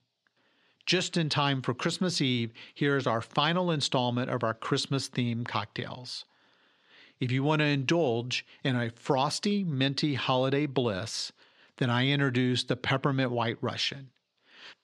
Just in time for Christmas Eve, here is our final installment of our Christmas themed cocktails. If you want to indulge in a frosty, minty holiday bliss, then I introduce the peppermint white Russian.